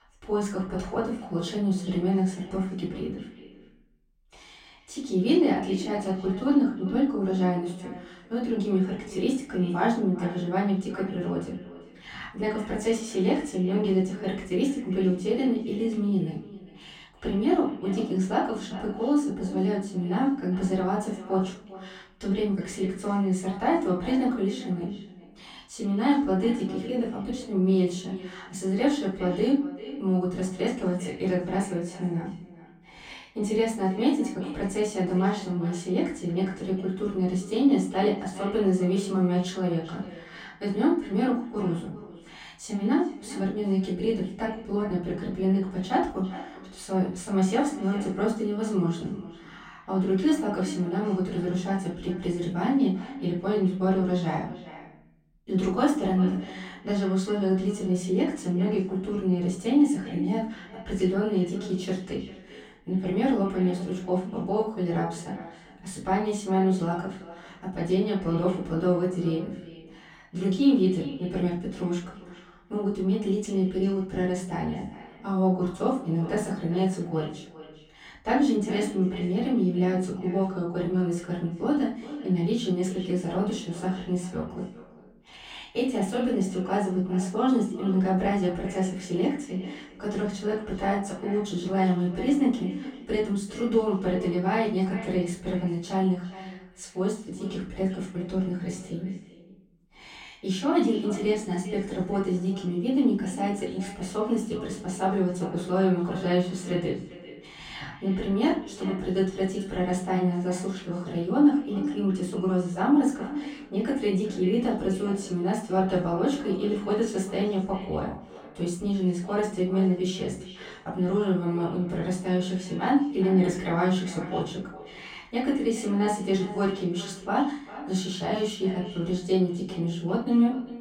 в поисках подходов к улучшению современных сортов и гибридов. Дикие виды отличаются от культурных не только урожайностью, но и другими характеристиками, важными для выживания в дикой природе. Однако в процессе селекции многие из этих характеристик были утеряны или изменены. К примеру, у диких злаков шипы колоса позволяют семенам как бы зарываться в почву, в то время как селекционные сорта этого признака лишены. Семена и плоды диких видов обычно мельче, а созревшие плоды могут растрескиваться и разбрасывать семена. Интересно отметить, как в процессе домашнего и селекции некоторые культурные растения стали особенно зависимыми от человека. Возьмем, к примеру, кукурузу. Семена у современных гибридов так плотно прикреплены к початку, что самосев становится просто невозможным. А у других слаков семена могут разрушаться при презревании или позднем сборе урожая. С другой стороны, даже в условиях длительной селекции многие культурные растения сохраняют определенные дикие черты, например, лопание стручков у бобовых или рапса, осыпание семян у злаков, опадение плодов у плодового деревьев. Другие виды, например, петрушка, могут иметь длительный период прорастания, а у огурцов иногда сохраняется горечь. Также интересными примерами являются глубокая укорененность корнеплода и наличие нескольких зародышей у сахарной свеклы. Эти особенности указывают на сложность и многообразие процессов селекции, в которых человек пытается улучшить желаемые признаки, при этом с трудом преодолевая некоторые из первоначальных свойств диких предков культурных растений. Еще один интересный аспект работы с дикими видами касается их способности приспосабливаться к условиям окружающей среды. Например, чтобы предотвратить прорастание в засушливых районах или климате с угрозой заморозков, некоторые дикие виды образуют семена с твердой оболочкой или входят в состояние покоя, то есть сниженной скорости обмена веществ, обнаруживаемые у непрорастающих семян или не раскрывающихся почек. Некоторые семена содержат горькие вещества, защищающие их от повреждений дикими животными.